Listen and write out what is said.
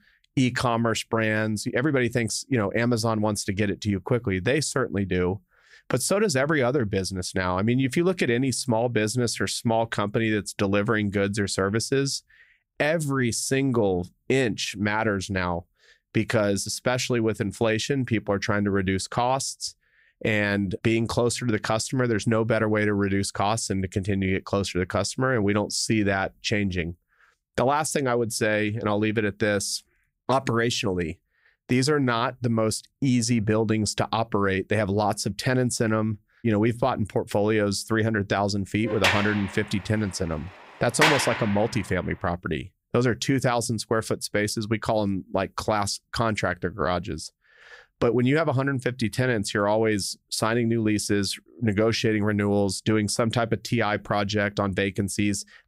e-commerce brands everybody thinks you know amazon wants to get it to you quickly they certainly do but so does every other business now i mean if you look at any small business or small company that's delivering goods or services every single inch matters now because especially with inflation people are trying to reduce costs and being closer to the customer there's no better way to reduce costs and to continue to get closer to the customer and we don't see that changing the last thing i would say and i'll leave it at this Operationally, these are not the most easy buildings to operate. They have lots of tenants in them. You know, we've bought in portfolios 300,000 feet with 150 tenants in them. That's almost like a multifamily property. Those are 2,000 square foot spaces. We call them like class contractor garages. But when you have 150 tenants, you're always signing new leases, negotiating renewals, doing some type of TI project on vacancies.